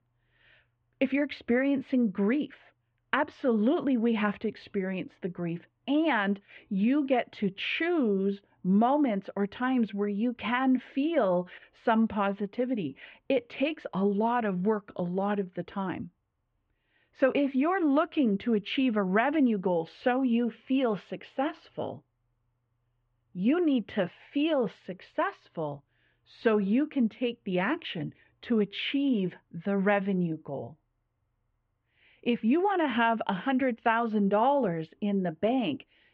If you're experiencing grief, absolutely we have to experience the grief and you get to choose moments or times where you can feel some positivity. It takes a lot of work a lot of the time. So if you're looking to achieve a revenue goal so you feel successful, you need to feel successful so you can take the action to achieve the revenue goal. If you want to have $100,000 in the bank,